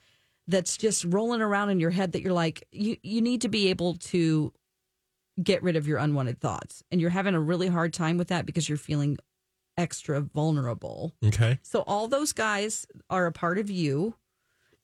that's just rolling around in your head that you're like, you you need to be able to get rid of your unwanted thoughts and you're having a really hard time with that because you're feeling extra vulnerable okay so all those guys are a part of you